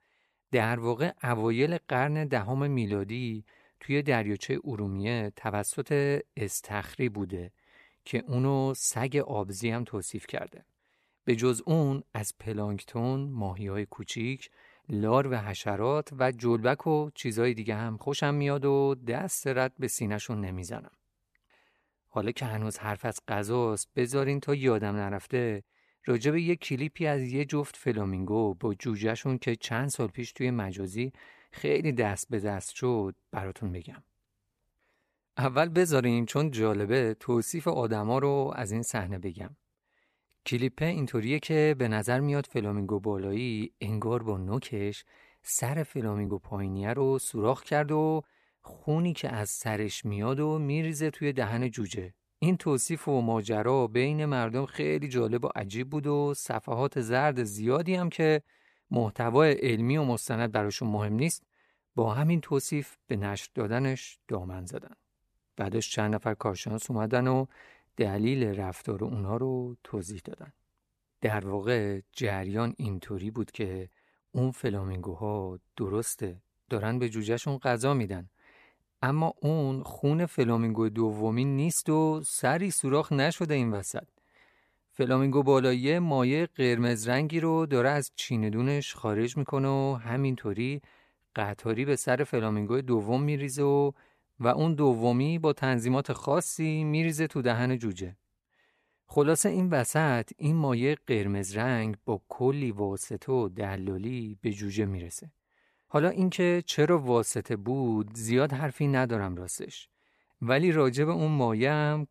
در واقع اوایل قرن دهم میلادی توی دریاچه ارومیه توسط استخری بوده که اونو سگ آبزی هم توصیف کرده. به جز اون از پلانکتون، ماهی های کوچیک، لار و حشرات و جلبک و چیزهای دیگه هم خوشم میاد و دست رد به سینشون نمیزنم. حالا که هنوز حرف از غذاست بذارین تا یادم نرفته به یه کلیپی از یه جفت فلامینگو با جوجهشون که چند سال پیش توی مجازی خیلی دست به دست شد براتون بگم اول بذارین چون جالبه توصیف آدما رو از این صحنه بگم کلیپ اینطوریه که به نظر میاد فلامینگو بالایی انگار با نوکش سر فلامینگو پایینیه رو سوراخ کرد و خونی که از سرش میاد و میریزه توی دهن جوجه. این توصیف و ماجرا بین مردم خیلی جالب و عجیب بود و صفحات زرد زیادی هم که محتوای علمی و مستند براشون مهم نیست با همین توصیف به نشر دادنش دامن زدن. بعدش چند نفر کارشناس اومدن و دلیل رفتار اونها رو توضیح دادن. در واقع جریان اینطوری بود که اون فلامینگوها درسته دارن به جوجهشون غذا میدن اما اون خون فلامینگوی دومی نیست و سری سوراخ نشده این وسط فلامینگو بالایی مایه قرمز رنگی رو داره از چیندونش خارج میکنه و همینطوری قطاری به سر فلامینگو دوم میریزه و و اون دومی با تنظیمات خاصی میریزه تو دهن جوجه خلاصه این وسط این مایه قرمز رنگ با کلی واسطه و دلالی به جوجه میرسه حالا اینکه چرا واسطه بود زیاد حرفی ندارم راستش ولی راجب اون مایه هم